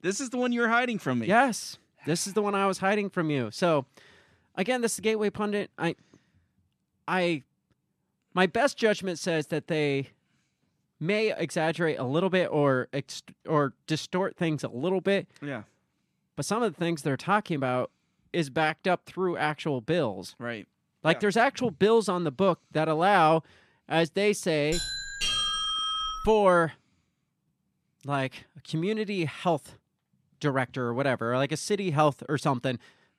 this is the one you're hiding from me. Yes, this is the one I was hiding from you. So. Again, this is the Gateway Pundit. I, I, my best judgment says that they may exaggerate a little bit or, ext- or distort things a little bit. Yeah. But some of the things they're talking about is backed up through actual bills. Right. Like yeah. there's actual bills on the book that allow, as they say, for like a community health director or whatever, or like a city health or something.